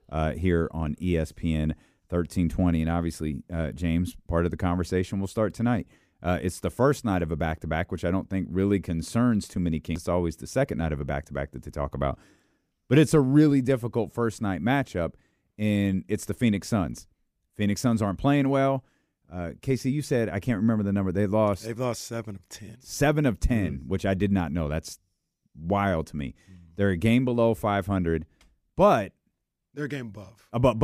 uh, here on ESPN 1320. And obviously, uh, James, part of the conversation will start tonight. Uh, it's the first night of a back-to-back, which I don't think really concerns too many Kings. It's always the second night of a back-to-back that they talk about. But it's a really difficult first-night matchup, and it's the Phoenix Suns. Phoenix Suns aren't playing well. Uh, Casey, you said I can't remember the number they lost. They've lost seven of ten. Seven of ten, mm-hmm. which I did not know. That's wild to me. Mm-hmm. They're a game below five hundred, but they're a game above above,